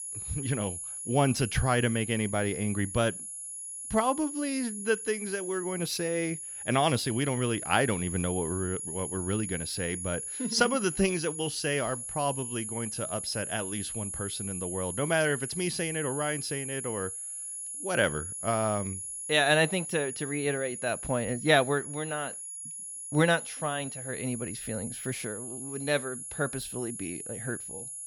you know, one to try to make anybody angry, but probably the things that we're going to say and honestly, we don't really I don't even know what we what we're really going to say, but some of the things that we'll say are probably going to upset at least one person in the world. No matter if it's me saying it or Ryan saying it or whatever. Um, yeah and I think to to reiterate that point is yeah we're we're not we're not trying to hurt anybody's feelings for sure. We would never purposefully be like hurtful.